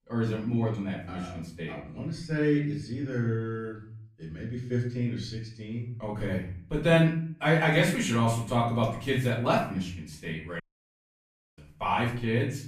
or is it more than that for michigan uh, state i want to say it's either it may be 15 or 16 okay but then I, I guess we should also talk about the kids that left michigan state right it five kids